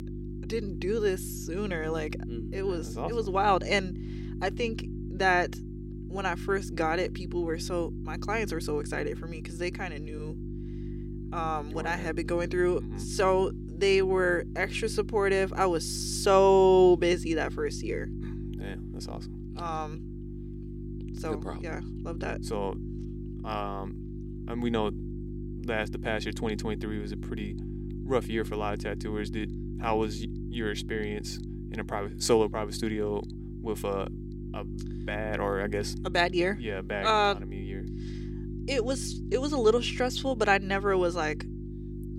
didn't do this sooner. Like, Ooh, it was awesome. it was wild, and I think that when I first got it, people were so my clients were so excited for me because they kind of knew um Your what head. I had been going through, mm-hmm. so they were extra supportive. I was so busy that first year. Yeah, that's awesome. Um, so yeah, love that. So, um, and we know last the past year twenty twenty three was a pretty rough year for a lot of tattooers. Did how was your experience in a private solo private studio with a, a bad or I guess a bad year? Yeah, a bad uh, economy year. It was it was a little stressful, but I never was like,